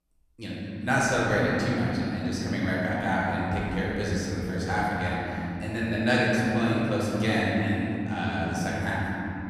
you know, not celebrating too much and, and just coming right back out and taking care of business in the first half again, and then the Nuggets pulling close again in uh, the second half.